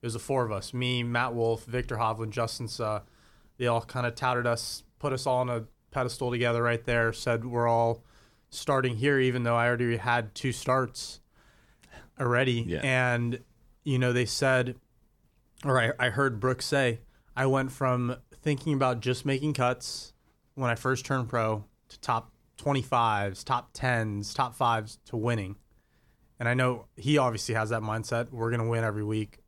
it was the four of us me matt wolf victor hovland justin uh, they all kind of touted us put us all on a pedestal together right there said we're all starting here even though i already had two starts already yeah. and you know they said all right, I heard Brooks say I went from thinking about just making cuts when I first turned pro to top 25s, top 10s, top 5s to winning. And I know he obviously has that mindset. We're going to win every week.